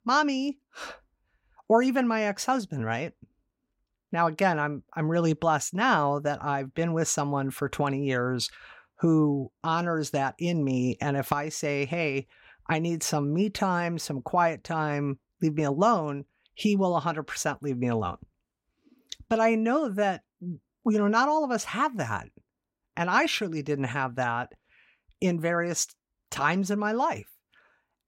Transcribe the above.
mommy or even my ex-husband, right? Now again, I'm I'm really blessed now that I've been with someone for 20 years who honors that in me and if I say, "Hey, I need some me time, some quiet time, leave me alone," he will 100% leave me alone. But I know that you know not all of us have that, and I surely didn't have that in various times in my life